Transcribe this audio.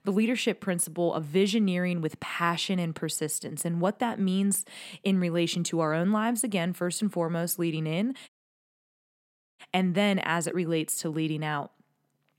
the leadership principle of visioneering with passion and persistence and what that means in relation to our own lives again first and foremost leading in and then as it relates to leading out